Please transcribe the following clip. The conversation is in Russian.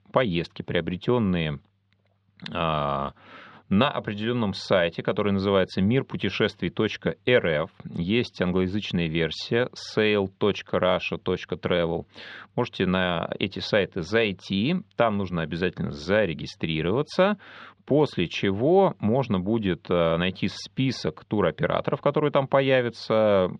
поездки, приобретенные на определенном сайте, который называется мирпутешествий.рф. Есть англоязычная версия sale.russia.travel. Можете на эти сайты зайти. Там нужно обязательно зарегистрироваться после чего можно будет найти список туроператоров, которые там появятся.